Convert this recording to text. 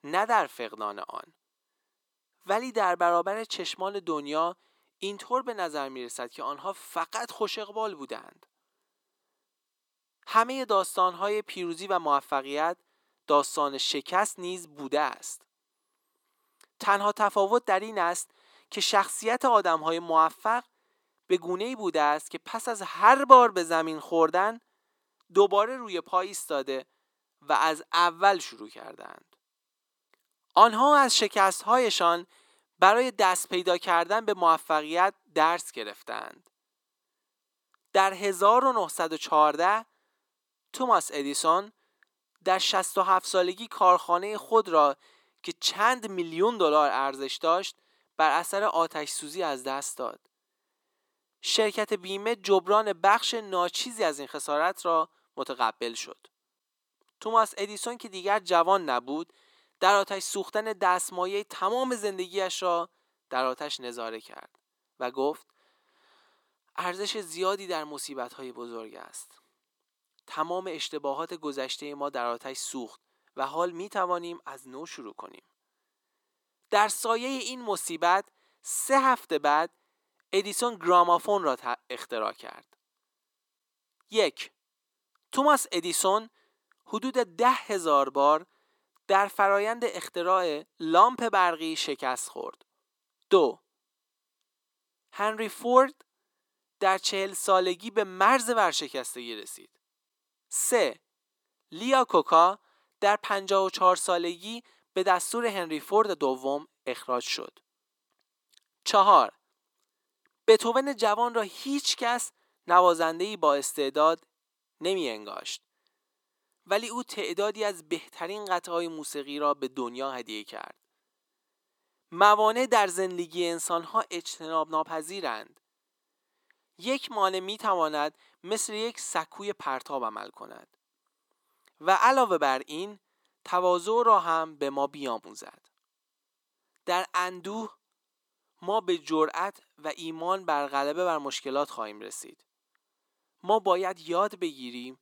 نه در فقدان آن. ولی در برابر چشمان دنیا اینطور به نظر می رسد که آنها فقط خوش اقبال بودند. همه داستانهای پیروزی و موفقیت داستان شکست نیز بوده است. تنها تفاوت در این است که شخصیت آدمهای موفق به گونه ای بوده است که پس از هر بار به زمین خوردن دوباره روی پای ایستاده و از اول شروع کردند. آنها از شکستهایشان برای دست پیدا کردن به موفقیت درس گرفتند در 1914 توماس ادیسون در 67 سالگی کارخانه خود را که چند میلیون دلار ارزش داشت بر اثر آتش سوزی از دست داد شرکت بیمه جبران بخش ناچیزی از این خسارت را متقبل شد توماس ادیسون که دیگر جوان نبود در آتش سوختن دستمایه تمام زندگیش را در آتش نظاره کرد و گفت ارزش زیادی در مصیبت های بزرگ است تمام اشتباهات گذشته ما در آتش سوخت و حال می از نو شروع کنیم در سایه این مصیبت سه هفته بعد ادیسون گرامافون را اختراع کرد یک توماس ادیسون حدود ده هزار بار در فرایند اختراع لامپ برقی شکست خورد. دو هنری فورد در چهل سالگی به مرز ورشکستگی رسید. سه لیا کوکا در 54 سالگی به دستور هنری فورد دوم اخراج شد. چهار به توبن جوان را هیچ کس نوازندهی با استعداد نمی انگاشت. ولی او تعدادی از بهترین قطعه های موسیقی را به دنیا هدیه کرد. موانع در زندگی انسان ها اجتناب ناپذیرند. یک مانع می تواند مثل یک سکوی پرتاب عمل کند و علاوه بر این تواضع را هم به ما بیاموزد. در اندوه ما به جرأت و ایمان بر غلبه بر مشکلات خواهیم رسید. ما باید یاد بگیریم